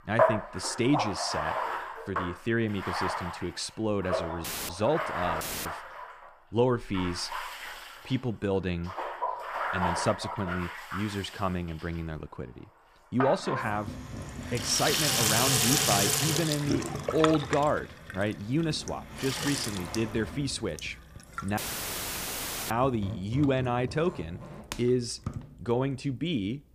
and i think the stage is set for the ethereum ecosystem to explode as a result of lower fees people building and then subsequently, users coming and bringing their liquidity. You also have excitement around DeFi, even in the old guard, right? Uniswap just recently did their fee switch. Now, the UNI token is going to be